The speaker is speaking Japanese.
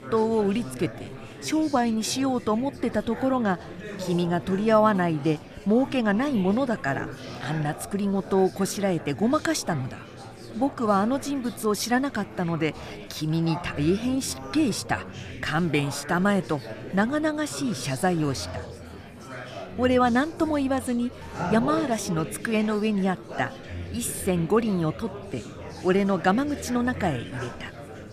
董を売りつけて、商売にしようと思ってたところが、君が取り合わないで、儲けがないものだから、あんな作り事をこしらえてごまかしたのだ。僕はあの人物を知らなかったので、君に大変失敬した。勘弁したまえと、長々しい謝罪をした。俺は何とも言わずに山嵐の机の上にあった一銭五輪を取って俺のガマ口の中へ入れた